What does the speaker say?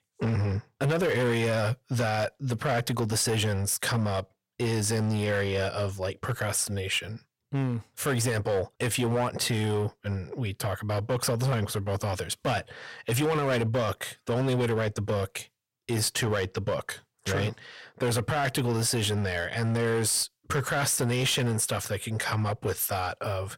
Mm-hmm. Another area that the practical decisions come up is in the area of like procrastination. Mm. for example if you want to and we talk about books all the time because we're both authors but if you want to write a book the only way to write the book is to write the book right True. there's a practical decision there and there's procrastination and stuff that can come up with that of